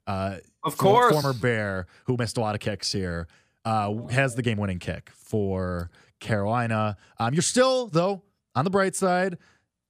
of course. former Bear who missed a lot of kicks here, uh, has the game winning kick for Carolina. Um, you're still, though, on the bright side.